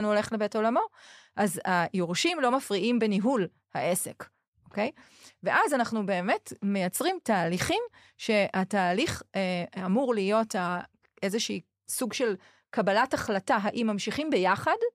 הולך לבית עולמו אז היורשים לא מפריעים בניהול העסק. Okay. ואז אנחנו באמת מייצרים תהליכים שהתהליך אמור להיות איזושהי סוג של קבלת החלטה האם ממשיכים ביחד,